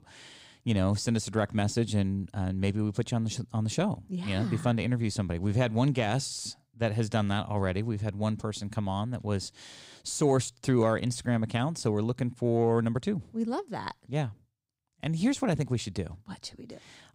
you know send us a direct message and uh, maybe we put you on the, sh- on the show yeah you know, it'd be fun to interview somebody we've had one guest that has done that already we've had one person come on that was sourced through our instagram account so we're looking for number two we love that yeah and here's what i think we should do what should we do